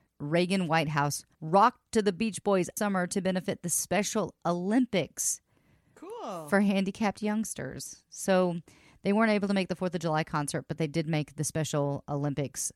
Reagan White House rocked to the Beach Boys summer to benefit the special Olympics for handicapped youngsters so they weren't able to make the fourth of july concert but they did make the special olympics